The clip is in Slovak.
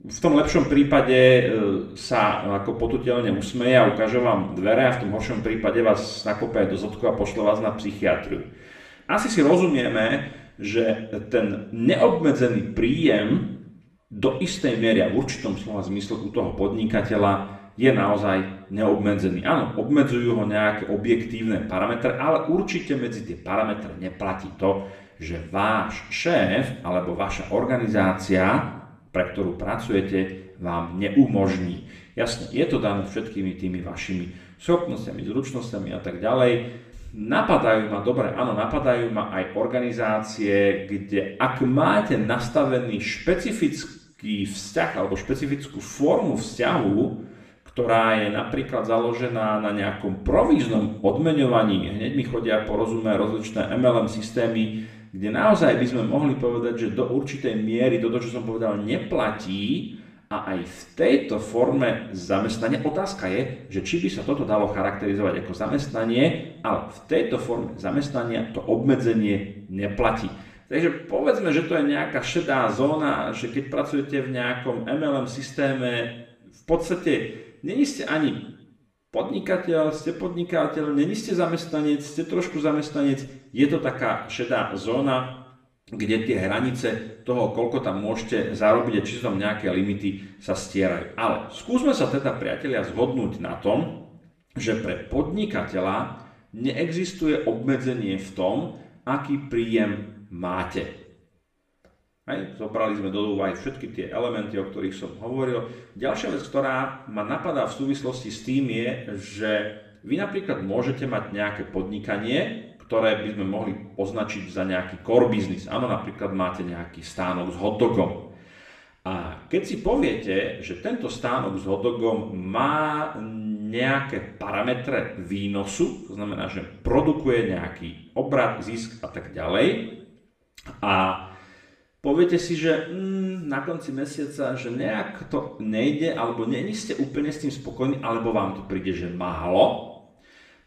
v tom lepšom prípade sa ako potutelne usmeje a ukáže vám dvere a v tom horšom prípade vás nakopie do zodku a pošle vás na psychiatriu. Asi si rozumieme, že ten neobmedzený príjem do istej miery a v určitom slova zmysle u toho podnikateľa je naozaj neobmedzený. Áno, obmedzujú ho nejaké objektívne parametre, ale určite medzi tie parametre neplatí to, že váš šéf alebo vaša organizácia, pre ktorú pracujete, vám neumožní. Jasne, je to dané všetkými tými vašimi schopnosťami, zručnosťami a tak ďalej, napadajú ma, dobre, áno, napadajú ma aj organizácie, kde ak máte nastavený špecifický vzťah alebo špecifickú formu vzťahu, ktorá je napríklad založená na nejakom províznom odmeňovaní, hneď mi chodia po rozličné MLM systémy, kde naozaj by sme mohli povedať, že do určitej miery toto, čo som povedal, neplatí, a aj v tejto forme zamestnania, otázka je, že či by sa toto dalo charakterizovať ako zamestnanie, ale v tejto forme zamestnania to obmedzenie neplatí. Takže povedzme, že to je nejaká šedá zóna, že keď pracujete v nejakom MLM systéme, v podstate není ste ani podnikateľ, ste podnikateľ, není ste zamestnanec, ste trošku zamestnanec, je to taká šedá zóna, kde tie hranice toho, koľko tam môžete zarobiť a či sú tam nejaké limity, sa stierajú. Ale skúsme sa teda, priatelia, zhodnúť na tom, že pre podnikateľa neexistuje obmedzenie v tom, aký príjem máte. Hej? Zobrali sme do úvahy všetky tie elementy, o ktorých som hovoril. Ďalšia vec, ktorá ma napadá v súvislosti s tým, je, že vy napríklad môžete mať nejaké podnikanie, ktoré by sme mohli označiť za nejaký core business. Áno, napríklad máte nejaký stánok s hotdogom. A keď si poviete, že tento stánok s hodogom má nejaké parametre výnosu, to znamená, že produkuje nejaký obrad, zisk a tak ďalej, a poviete si, že mm, na konci mesiaca, že nejak to nejde, alebo není ste úplne s tým spokojní, alebo vám to príde, že málo,